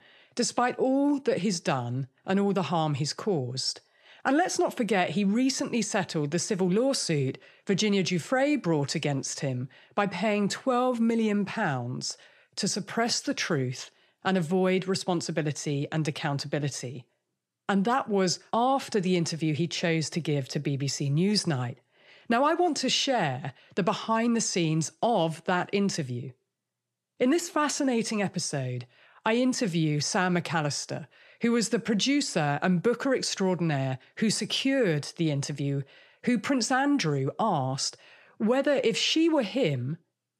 despite all that he's done and all the harm he's caused. And let's not forget he recently settled the civil lawsuit Virginia Dufresne brought against him by paying £12 million to suppress the truth and avoid responsibility and accountability and that was after the interview he chose to give to BBC Newsnight. Now I want to share the behind the scenes of that interview. In this fascinating episode, I interview Sam McAllister, who was the producer and booker extraordinaire who secured the interview, who Prince Andrew asked whether if she were him,